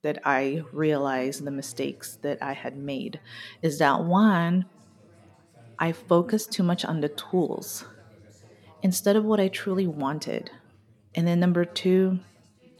that I realized the mistakes that I had made is that one, I focused too much on the tools instead of what I truly wanted. And then, number two,